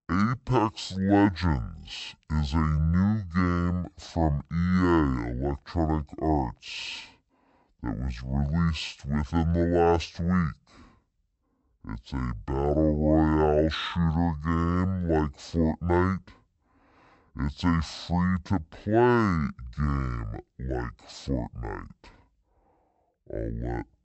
Apex Legends is a new game from EA Electronic Arts that was released within the last week. It's a battle royale shooter game like Fortnite. It's a free to play game like Fortnite. I'll let